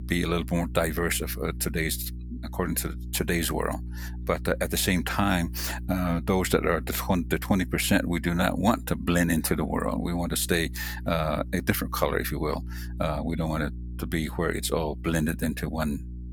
be a little more diverse of uh, today's according to today's world. But uh, at the same time, uh, those that are the twenty percent, we do not want to blend into the world. We want to stay uh, a different color, if you will. Uh, we don't want it to be where it's all blended into one